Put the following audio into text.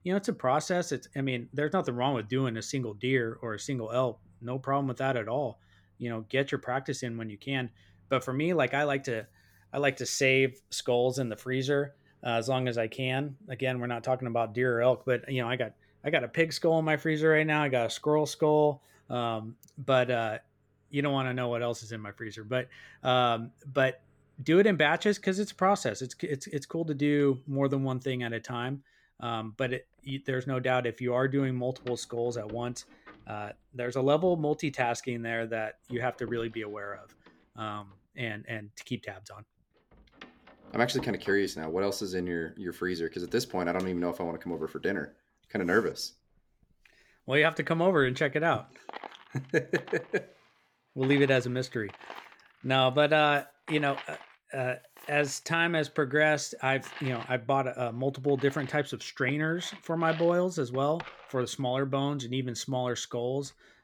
you know it's a process it's i mean there's nothing wrong with doing a single deer or a single elk no problem with that at all you know get your practice in when you can but for me like i like to I like to save skulls in the freezer uh, as long as I can. Again, we're not talking about deer or elk, but you know, I got I got a pig skull in my freezer right now. I got a squirrel skull, um, but uh, you don't want to know what else is in my freezer. But um, but do it in batches because it's a process. It's, it's it's cool to do more than one thing at a time. Um, but it, it, there's no doubt if you are doing multiple skulls at once, uh, there's a level of multitasking there that you have to really be aware of um, and and to keep tabs on. I'm actually kind of curious now. What else is in your, your freezer? Because at this point, I don't even know if I want to come over for dinner. I'm kind of nervous. Well, you have to come over and check it out. we'll leave it as a mystery. No, but uh, you know, uh, uh, as time has progressed, I've you know, I've bought uh, multiple different types of strainers for my boils as well for the smaller bones and even smaller skulls